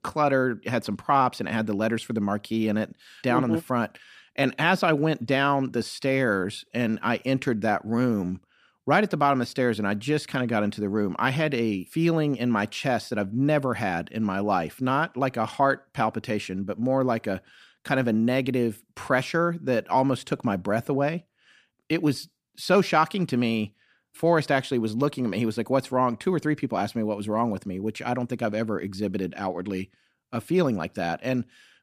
clutter, had some props, and it had the letters for the marquee in it down mm-hmm. on the front. And as I went down the stairs and I entered that room right at the bottom of the stairs and I just kind of got into the room. I had a feeling in my chest that I've never had in my life. Not like a heart palpitation, but more like a kind of a negative pressure that almost took my breath away. It was so shocking to me. Forrest actually was looking at me. He was like, "What's wrong?" Two or three people asked me what was wrong with me, which I don't think I've ever exhibited outwardly a feeling like that. And